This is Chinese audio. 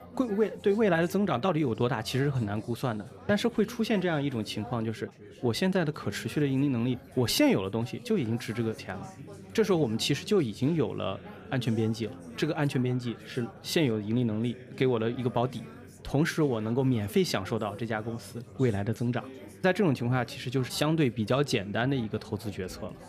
。贵未对未来的增长到底有多大，其实是很难估算的。但是会出现这样一种情况，就是我现在的可持续的盈利能力，我现有的东西就已经值这个钱了。这时候我们其实就已经有了安全边际了。这个安全边际是现有盈利能力给我的一个保底，同时我能够免费享受到这家公司未来的增长。在这种情况下，其实就是相对比较简单的一个投资决策